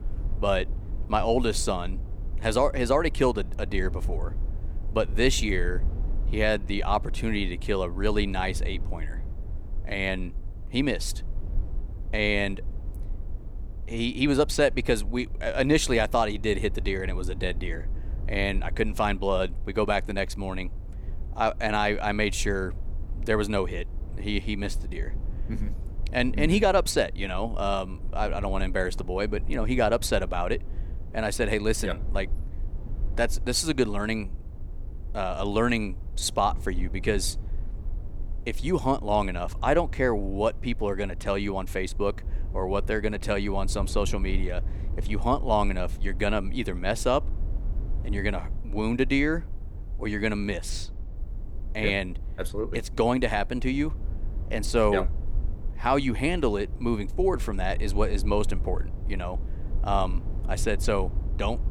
but my oldest son has has already killed a, a deer before, but this year he had the opportunity to kill a really nice eight pointer, and he missed, and. He he was upset because we initially I thought he did hit the deer and it was a dead deer and I couldn't find blood. We go back the next morning, I, and I, I made sure there was no hit. He he missed the deer, mm-hmm. and and mm-hmm. he got upset. You know, um, I I don't want to embarrass the boy, but you know he got upset about it. And I said, hey, listen, yeah. like that's this is a good learning uh, a learning spot for you because. If you hunt long enough, I don't care what people are going to tell you on Facebook or what they're going to tell you on some social media. If you hunt long enough, you're going to either mess up and you're going to wound a deer or you're going to miss. Yeah, and absolutely. it's going to happen to you. And so yeah. how you handle it moving forward from that is what is most important, you know. Um, I said so don't